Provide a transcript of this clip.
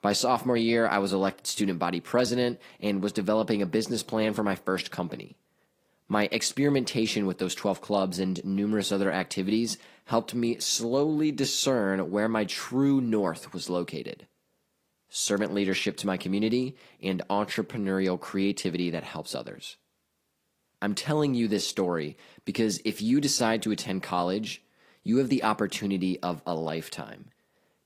By sophomore year, I was elected student body president and was developing a business plan for my first company. My experimentation with those 12 clubs and numerous other activities helped me slowly discern where my true north was located servant leadership to my community and entrepreneurial creativity that helps others. I'm telling you this story because if you decide to attend college, you have the opportunity of a lifetime.